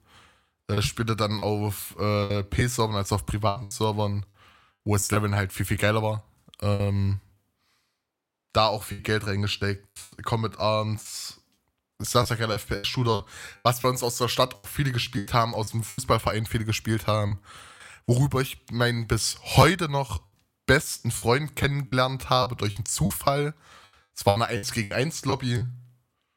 äh, spielte dann auf äh, P-Servern, also auf privaten Servern, wo es Leveln halt viel, viel geiler war. Ähm, da auch viel Geld reingesteckt. Combat Arms. Das saß ja gerade FPS-Shooter, was bei uns aus der Stadt auch viele gespielt haben, aus dem Fußballverein viele gespielt haben, worüber ich meinen bis heute noch besten Freund kennengelernt habe, durch einen Zufall. Es war eine 1 gegen 1 Lobby.